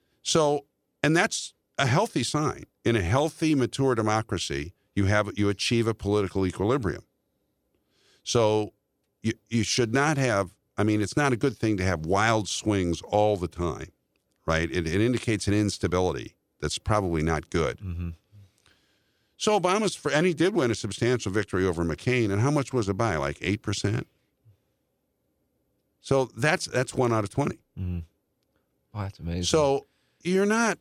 So, and that's a healthy sign. In a healthy, mature democracy, you have you achieve a political equilibrium. So you you should not have I mean, it's not a good thing to have wild swings all the time, right? It, it indicates an instability that's probably not good. Mm-hmm. So Obama's for and he did win a substantial victory over McCain. And how much was it by? Like eight percent? So that's that's one out of twenty. Mm. Oh, that's amazing. So you're not.